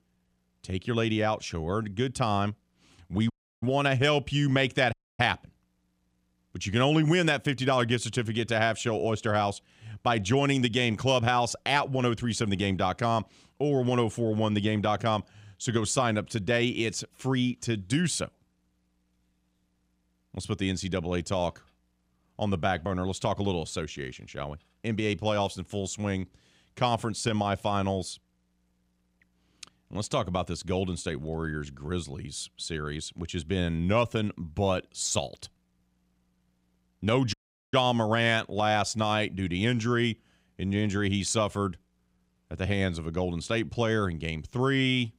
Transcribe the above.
Take your lady out, show her a good time. We want to help you make that happen. But you can only win that $50 gift certificate to Half Shell Oyster House by joining the game clubhouse at 1037thegame.com or 1041thegame.com. So go sign up today. It's free to do so. Let's put the NCAA talk on the back burner. Let's talk a little association, shall we? NBA playoffs in full swing, conference semifinals. And let's talk about this Golden State Warriors-Grizzlies series, which has been nothing but salt. No John Morant last night due to injury. In injury he suffered at the hands of a Golden State player in game three.